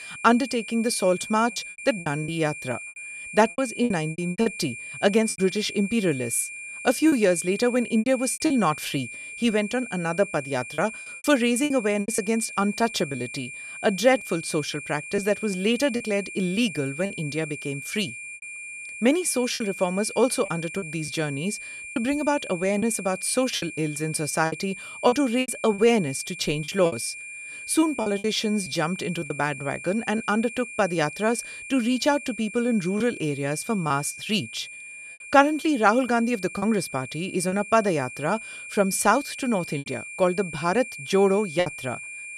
undertaking the salt march, the Dandi Yatra. That was in 1930 against British imperialists. A few years later when India was still not free, he went on another padyatra for raising awareness against untouchability, a dreadful social practice that was later declared illegal when India became free. Many social reformers also undertook these journeys to bring about awareness about social ills in society or to raise awareness to change laws. Soon, politicians jumped into the bandwagon and undertook padayatras to reach out to people in rural areas for mass reach. Currently, Rahul Gandhi of the Congress Party is on a padayatra from south to north India called the Bharat Jodo Yatra,